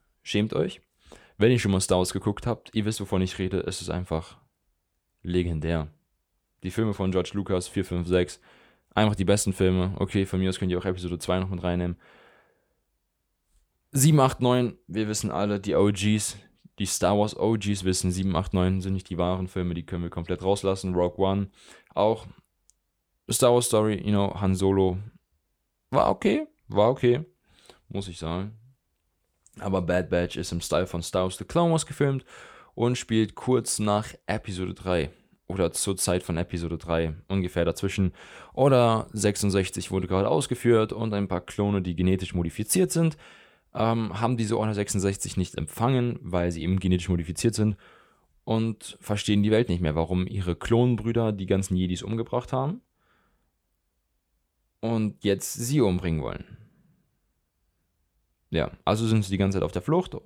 schämt euch. Wenn ihr schon mal Star Wars geguckt habt, ihr wisst, wovon ich rede, es ist einfach legendär. Die Filme von George Lucas, 456, Einfach die besten Filme. Okay, von mir aus könnt ihr auch Episode 2 noch mit reinnehmen. 7, 8, 9, wir wissen alle, die OGs, die Star Wars OGs wissen, 7, 8, 9 sind nicht die wahren Filme, die können wir komplett rauslassen. Rogue One, auch Star Wars Story, you know, Han Solo, war okay, war okay, muss ich sagen. Aber Bad Batch ist im Style von Star Wars The Clown Wars gefilmt und spielt kurz nach Episode 3. Oder zur Zeit von Episode 3, ungefähr dazwischen. Oder 66 wurde gerade ausgeführt und ein paar Klone, die genetisch modifiziert sind, haben diese Order 66 nicht empfangen, weil sie eben genetisch modifiziert sind und verstehen die Welt nicht mehr, warum ihre Klonbrüder die ganzen Jedis umgebracht haben und jetzt sie umbringen wollen. Ja, also sind sie die ganze Zeit auf der Flucht